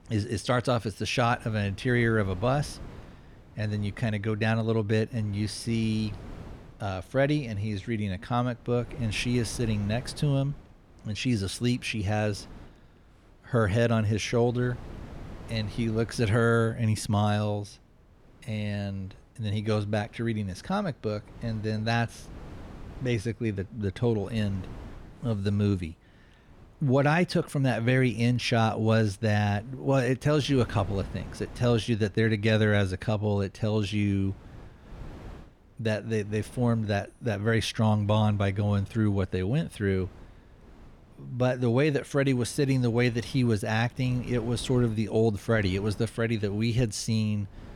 is, it starts off as the shot of an interior of a bus. And then you kind of go down a little bit and you see. Uh, Freddie, and he's reading a comic book, and she is sitting next to him, and she's asleep. She has her head on his shoulder, and he looks at her and he smiles and and then he goes back to reading his comic book, and then that's basically the, the total end of the movie. What I took from that very end shot was that, well, it tells you a couple of things. It tells you that they're together as a couple. It tells you, that they, they formed that that very strong bond by going through what they went through, but the way that Freddie was sitting, the way that he was acting, it was sort of the old Freddie. It was the Freddie that we had seen